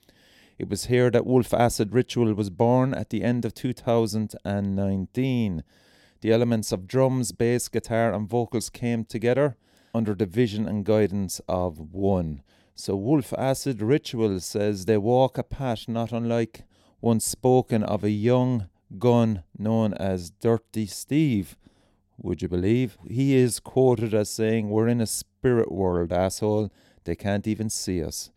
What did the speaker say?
It was here that Wolf Acid Ritual was born at the end of 2019. The elements of drums, bass, guitar, and vocals came together under the vision and guidance of one. So Wolf Acid Ritual says they walk a path not unlike one spoken of a young gun known as Dirty Steve. Would you believe he is quoted as saying, "We're in a spirit world, asshole. They can't even see us."